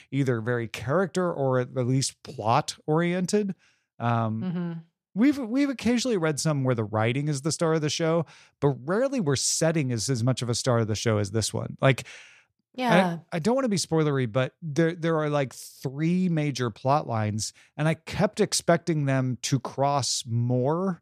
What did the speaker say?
either very character or at least plot oriented. Um, mm-hmm. We've we've occasionally read some where the writing is the star of the show, but rarely, where setting is as much of a star of the show as this one. Like. Yeah, I, I don't want to be spoilery, but there there are like three major plot lines and I kept expecting them to cross more.